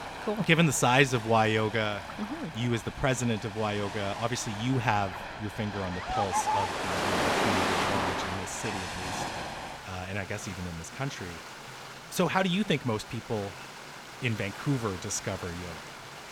cool. Given the size of Y Yoga, mm-hmm. you as the president of Y Yoga, obviously you have your finger on the pulse of the yoga community at large in this city at least, uh, and I guess even in this country. So how do you think most people in Vancouver, discover yoga?